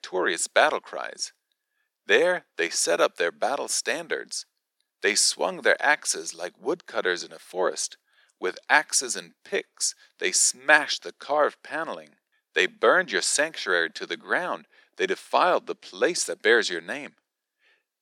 battle cries. There they set up their battle standards. They swung their axes like woodcutters in a forest. With axes and picks they smashed the carved paneling. They burned your sanctuary to the ground. They defiled the place that bears your name.